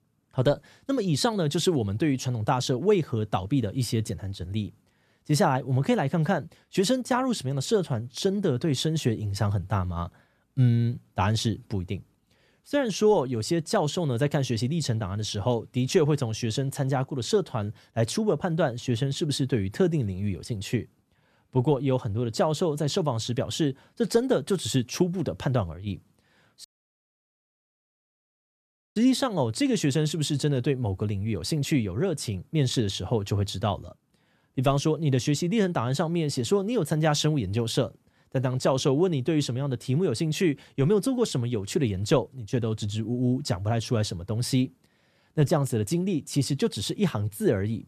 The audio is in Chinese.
好的，那么以上呢，就是我们对于传统大社为何倒闭的一些简单整理。接下来，我们可以来看看，学生加入什么样的社团，真的对升学影响很大吗？嗯，答案是不一定。虽然说有些教授呢，在看学习历程档案的时候，的确会从学生参加过的社团来初步判断学生是不是对于特定领域有兴趣。不过也有很多的教授在受访时表示，这真的就只是初步的判断而已。实际上哦，这个学生是不是真的对某个领域有兴趣、有热情，面试的时候就会知道了。比方说，你的学习历程档案上面写说你有参加生物研究社，但当教授问你对于什么样的题目有兴趣，有没有做过什么有趣的研究，你却都支支吾吾讲不太出来什么东西。那这样子的经历其实就只是一行字而已